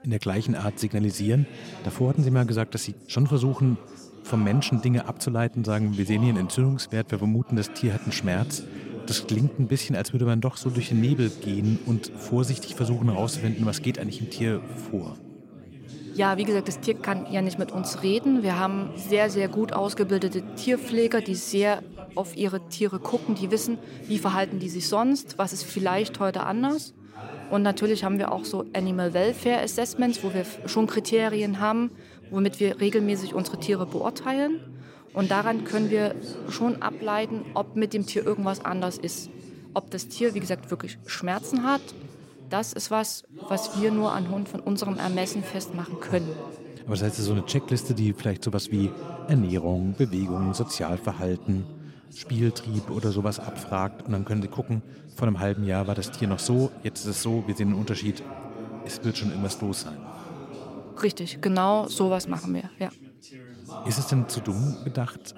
in der gleichen Art signalisieren. Davor hatten Sie mal gesagt, dass Sie schon versuchen, vom Menschen Dinge abzuleiten, sagen wir sehen hier einen Entzündungswert, wir vermuten, das Tier hat einen Schmerz. Das klingt ein bisschen, als würde man doch so durch den Nebel gehen und vorsichtig versuchen herauszufinden, was geht eigentlich im Tier vor. Ja, wie gesagt, das Tier kann ja nicht mit uns reden. Wir haben sehr, sehr gut ausgebildete Tierpfleger, die sehr auf ihre Tiere gucken, die wissen, wie verhalten die sich sonst, was ist vielleicht heute anders. Und natürlich haben wir auch so Animal Welfare Assessments, wo wir schon Kriterien haben, womit wir regelmäßig unsere Tiere beurteilen. Und daran können wir schon ableiten, ob mit dem Tier irgendwas anders ist. Ob das Tier, wie gesagt, wirklich Schmerzen hat. Das ist was, was wir nur an Hund von unserem Ermessen festmachen können. Aber das heißt ja so eine Checkliste, die vielleicht so wie Ernährung, Bewegung, Sozialverhalten, Spieltrieb oder sowas abfragt und dann können sie gucken, vor einem halben Jahr war das Tier noch so, jetzt ist es so, wir sehen einen Unterschied, es wird schon irgendwas los sein. Richtig, genau sowas machen wir, ja. Ist es denn zu dumm gedacht,